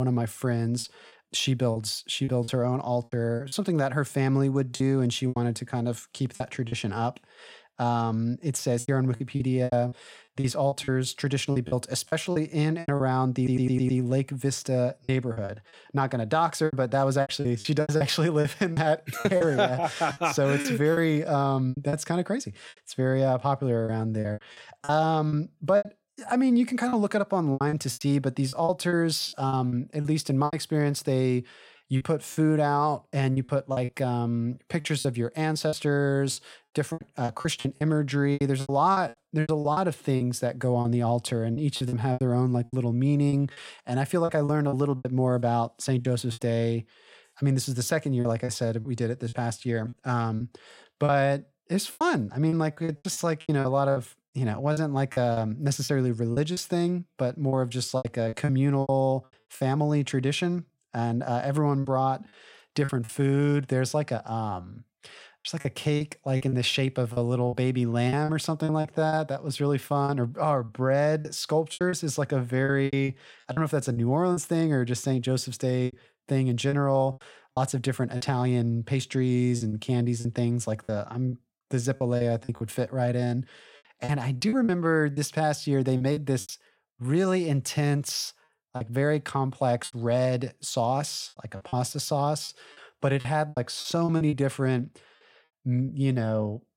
of my friends she builds, she builds her own altar something that her family would do and she wanted to kind of keep that tradition up um, it says here on Wikipedia these altars traditionally built especially in and around the Lake Vista neighborhood not going to dox her but that was actually she does actually live in that area so it's very um that's kind of crazy it's very uh, popular around there um but i mean you can kind of look it up online to see but these altars um, at least in my experience they you put food out and you put like um, pictures of your ancestors, different uh, Christian imagery. There's a lot there's a lot of things that go on the altar and each of them have their own like little meaning. And I feel like I learned a little bit more about St Joseph's Day. I mean this is the second year, like I said we did it this past year. Um, but it's fun. I mean like we just like you know a lot of you know, it wasn't like a necessarily religious thing, but more of just like a communal family tradition and uh, everyone brought different food there's like a um there's like a cake like in the shape of a little baby lamb or something like that that was really fun or, or bread sculptures is like a very i don't know if that's a new orleans thing or just saint joseph's day thing in general lots of different italian pastries and candies and things like the i'm um, the Zippolea i think would fit right in and i do remember this past year they made this really intense like very complex red sauce like a pasta sauce but it had like so many different you know